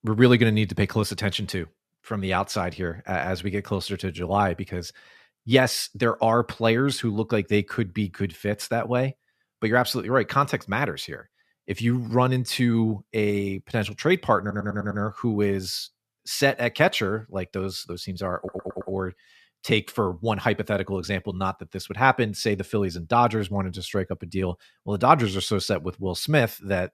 we're really going to need to pay close attention to from the outside here as we get closer to July, because yes there are players who look like they could be good fits that way but you're absolutely right context matters here if you run into a potential trade partner who is set at catcher like those those teams are or take for one hypothetical example not that this would happen say the phillies and dodgers wanted to strike up a deal well the dodgers are so set with will smith that